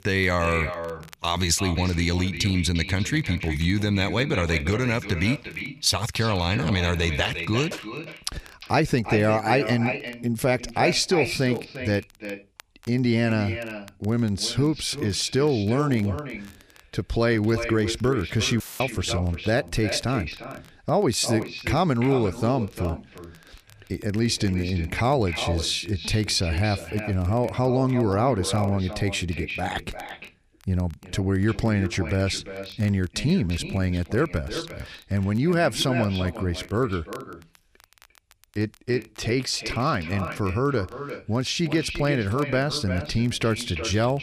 they are obviously one of the elite teams in the country people view them that way but are they good enough to beat South Carolina. I mean, are they that good? I think they are. I and in fact, I still think that Indiana women's hoops is still learning to play with Grace Berger because she was out for so yeah. long. That takes time. Always the common rule of thumb for at least in the, in college is it takes a half. You know how how long you were out is how long it takes you to get back. You know to where you're playing at your best. And your team is playing at their best, yeah. and when you have someone like Grace Berger, it it takes time, and for her to once she gets playing at her best, and the team starts to gel,